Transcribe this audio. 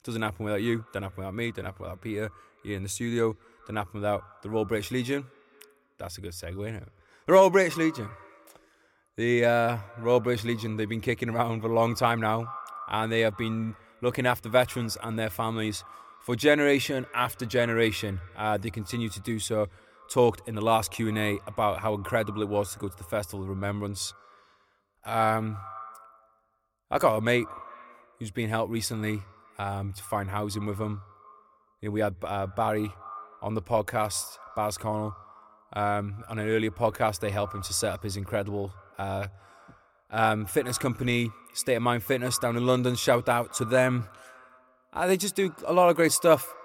It doesn't happen without you. Don't happen without me. Don't happen without Peter. You're in the studio. Than without the Royal British Legion. That's a good segue, isn't it? The Royal British Legion. The uh, Royal British Legion, they've been kicking around for a long time now and they have been looking after veterans and their families for generation after generation. Uh, they continue to do so. Talked in the last Q&A about how incredible it was to go to the Festival of Remembrance. Um, I got a mate who's been helped recently um, to find housing with him. You know, we had uh, Barry... On the podcast, Baz Connell. Um, on an earlier podcast, they helped him to set up his incredible uh, um, fitness company, State of Mind Fitness, down in London. Shout out to them; uh, they just do a lot of great stuff.